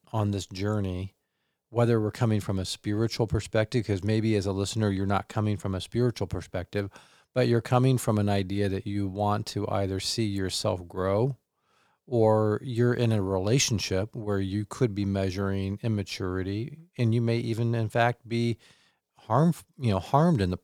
on this journey, whether we're coming from a spiritual perspective, because maybe as a listener, you're not coming from a spiritual perspective, but you're coming from an idea that you want to either see yourself grow. Or you're in a relationship where you could be measuring immaturity, and you may even, in fact, be harm, you know, harmed in the